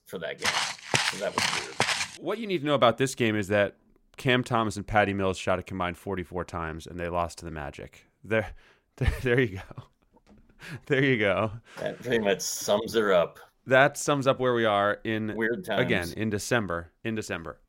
for that game. So that was weird. What you need to know about this game is that Cam Thomas and Patty Mills shot a combined forty four times and they lost to the magic. There there you go. There you go. That pretty much sums her up. That sums up where we are in Weird times. again in December. In December.